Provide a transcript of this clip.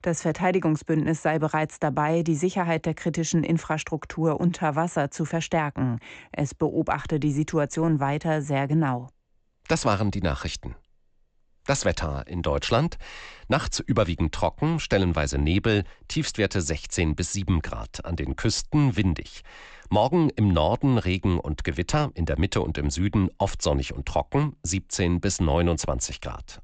das Verteidigungsbündnis sei bereits dabei, die Sicherheit der kritischen Infrastruktur unter Wasser zu verstärken. Es beobachte die Situation weiter sehr genau. Das waren die Nachrichten. Das Wetter in Deutschland. Nachts überwiegend trocken, stellenweise Nebel, Tiefstwerte 16 bis 7 Grad, an den Küsten windig. Morgen im Norden Regen und Gewitter, in der Mitte und im Süden oft sonnig und trocken, 17 bis 29 Grad.